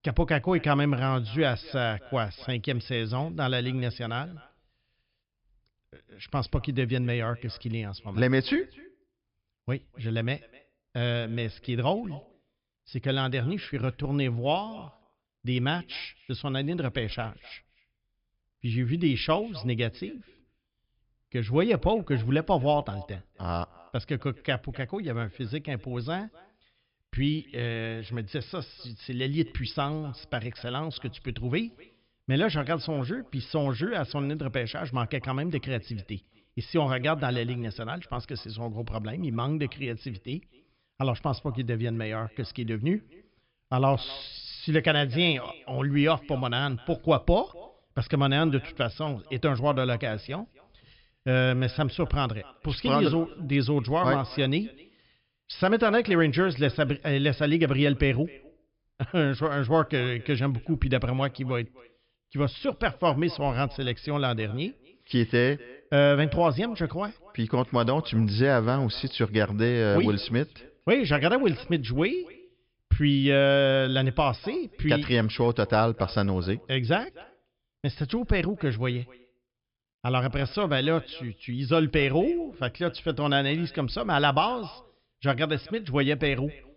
Capocako est quand même rendu à sa quoi, cinquième saison dans la Ligue nationale. Je pense pas qu'il devienne meilleur que ce qu'il est en ce moment. L'aimais-tu? Oui, je l'aimais. Euh, mais ce qui est drôle, c'est que l'an dernier, je suis retourné voir des matchs de son année de repêchage. Puis j'ai vu des choses négatives que je ne voyais pas ou que je ne voulais pas voir dans le temps. Ah. Parce que capocaco il y avait un physique imposant. Puis euh, je me disais ça, c'est, c'est l'allié de puissance par excellence que tu peux trouver. Mais là, je regarde son jeu, puis son jeu à son nid de repêchage manquait quand même de créativité. Et si on regarde dans la Ligue nationale, je pense que c'est son gros problème. Il manque de créativité. Alors, je ne pense pas qu'il devienne meilleur que ce qu'il est devenu. Alors, si le Canadien, on lui offre pour Monahan, pourquoi pas? Parce que Monahan, de toute façon, est un joueur de location. Euh, mais ça me surprendrait. Pour je ce qui prendra. est des autres, des autres joueurs ouais. mentionnés, ça m'étonnait que les Rangers laissent, abri- laissent aller Gabriel Perrault, un, un joueur que, que j'aime beaucoup, puis d'après moi, qui va, être, qui va surperformer son rang de sélection l'an dernier. Qui était? Euh, 23e, je crois. Puis, compte-moi donc, tu me disais avant aussi, tu regardais euh, oui. Will Smith. Oui, j'ai regardé Will Smith jouer, puis euh, l'année passée. Puis, Quatrième choix au total par sa nausée. Exact. Mais c'était toujours Perrault que je voyais. Alors, après ça, ben là, tu, tu isoles Perrault. Fait que là, tu fais ton analyse comme ça, mais à la base… Je regardais Smith, je voyais Perrault.